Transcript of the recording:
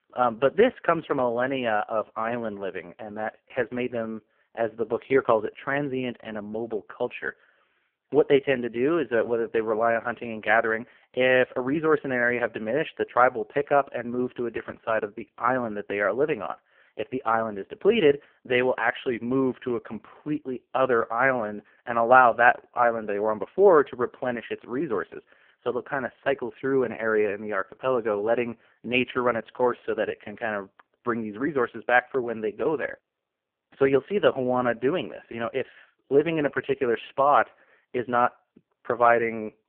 um, but this comes from millennia of island living, and that has made them, as the book here calls it, transient and a mobile culture. What they tend to do is that whether they rely on hunting and gathering, if a resource in an area have diminished, the tribe will pick up and move to a different side of the island that they are living on if the island is depleted they will actually move to a completely other island and allow that island they were on before to replenish its resources so they'll kind of cycle through an area in the archipelago letting nature run its course so that it can kind of bring these resources back for when they go there so you'll see the huana doing this you know if living in a particular spot is not providing